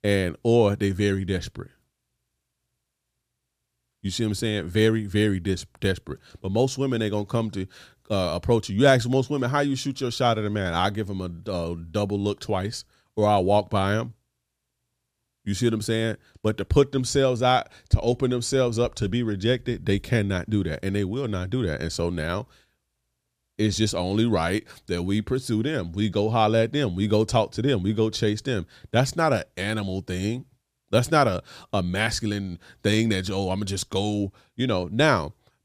And or they very desperate. You see what I'm saying? Very, very dis- desperate. But most women they're gonna come to uh approach you. You ask most women how you shoot your shot at a man? I'll give them a, a double look twice, or I'll walk by him. You see what I'm saying? But to put themselves out, to open themselves up to be rejected, they cannot do that. And they will not do that. And so now it's just only right that we pursue them. We go holler at them. We go talk to them. We go chase them. That's not an animal thing. That's not a a masculine thing. That oh, I'm gonna just go. You know, now